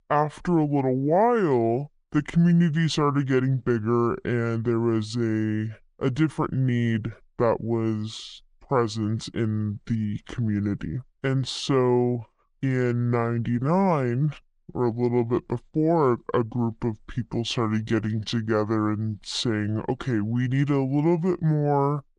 After a little while, the community started getting bigger, and there was a a different need that was present in the community. And so, in '99 or a little bit before, a group of people started getting together and saying, "Okay, we need a little bit more